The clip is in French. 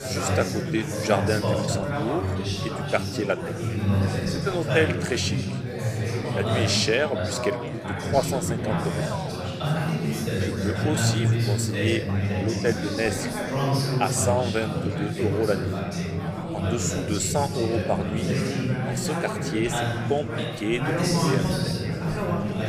juste à côté du Jardin du Luxembourg et du Quartier Latin. C'est un hôtel très chic. La nuit est chère puisqu'elle coûte 350 euros. Je peux aussi vous conseiller l'hôtel de Nesle, à 122 euros la nuit. En dessous de 100 euros par nuit, dans ce quartier, c'est compliqué de trouver un hôtel.